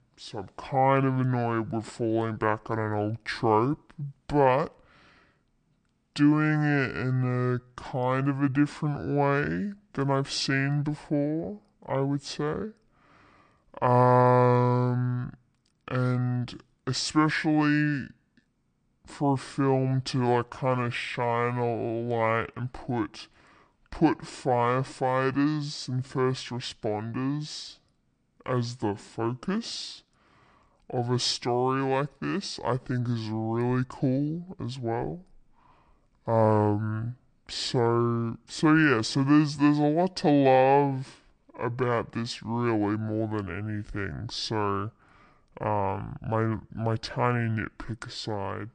so I'm kind of annoyed we're falling back on an old trope, but. Doing it in a kind of a different way than I've seen before, I would say, um, and especially for a film to like kind of shine a light and put put firefighters and first responders as the focus of a story like this, I think is really cool as well. Um, so, so yeah, so there's there's a lot to love about this really more than anything. So, um, my my tiny nitpick